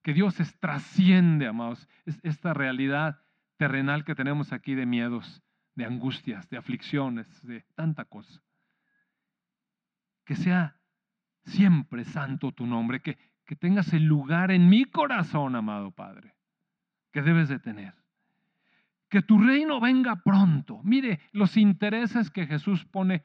que Dios es trasciende, amados, es esta realidad terrenal que tenemos aquí de miedos, de angustias, de aflicciones, de tanta cosa. Que sea siempre santo tu nombre, que, que tengas el lugar en mi corazón, amado Padre que debes de tener. Que tu reino venga pronto. Mire los intereses que Jesús pone